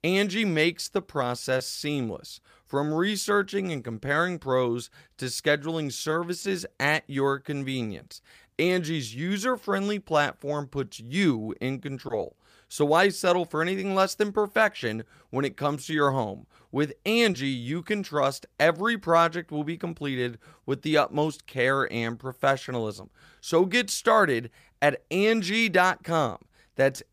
Angie makes the process seamless. From researching and comparing pros to scheduling services at your convenience, Angie's user friendly platform puts you in control. So why settle for anything less than perfection when it comes to your home? With Angie, you can trust every project will be completed with the utmost care and professionalism. So get started at Angie.com. That's